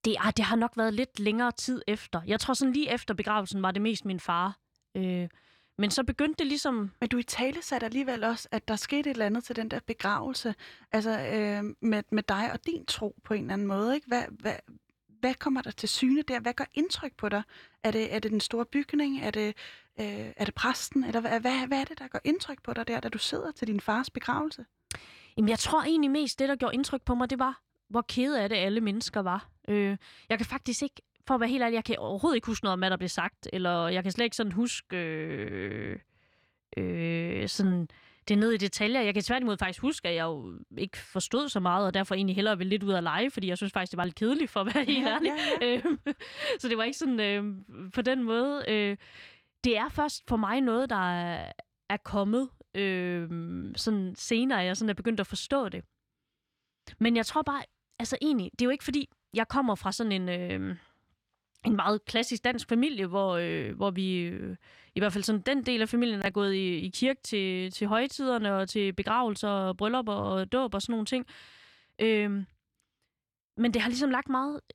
det, er, ah, det har nok været lidt længere tid efter. Jeg tror sådan lige efter begravelsen var det mest min far. Øh, men så begyndte det ligesom. Men du i tale sagde alligevel også, at der skete et eller andet til den der begravelse, altså øh, med, med dig og din tro på en eller anden måde. ikke? Hvad, hvad, hvad kommer der til syne der? Hvad gør indtryk på dig? Er det, er det den store bygning? Er det, øh, er det præsten? Eller, hvad, hvad er det, der gør indtryk på dig der, da du sidder til din fars begravelse? Jamen, jeg tror egentlig mest det, der gjorde indtryk på mig, det var, hvor ked af det alle mennesker var. Øh, jeg kan faktisk ikke for at være helt ærlig, jeg kan overhovedet ikke huske noget om, hvad der blev sagt, eller jeg kan slet ikke sådan huske øh, øh, sådan det ned i detaljer. Jeg kan tværtimod faktisk huske, at jeg jo ikke forstod så meget, og derfor egentlig hellere ville lidt ud af lege, fordi jeg synes faktisk, det var lidt kedeligt for at være helt ærlig. Ja, ja, ja. så det var ikke sådan øh, på den måde. det er først for mig noget, der er kommet senere, øh, sådan senere, jeg er sådan er begyndt at forstå det. Men jeg tror bare, altså egentlig, det er jo ikke fordi, jeg kommer fra sådan en... Øh, en meget klassisk dansk familie, hvor, øh, hvor vi øh, i hvert fald sådan den del af familien er gået i, i kirke til til højtiderne og til begravelser og bryllupper og dåb og sådan nogle ting. Øh, men det har ligesom lagt meget